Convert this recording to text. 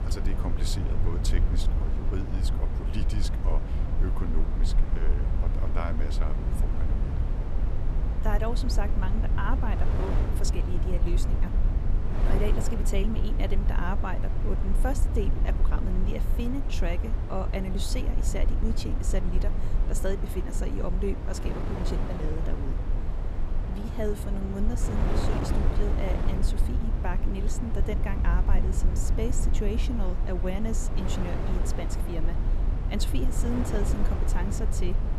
Altså det er kompliceret både teknisk og juridisk og politisk og økonomisk, og der er masser af udfordringer med det. Der er dog som sagt mange, der arbejder på forskellige af de her løsninger. Og i dag der skal vi tale med en af dem, der arbejder på den første del af programmet, nemlig at finde, tracke og analysere især de udtjente satellitter, der stadig befinder sig i omløb og skaber potentielt ballade derude. Vi havde for nogle måneder siden besøg i studiet af Anne-Sophie Bak nielsen der dengang arbejdede som Space Situational Awareness Ingeniør i et spansk firma. Anne-Sophie har siden taget sine kompetencer til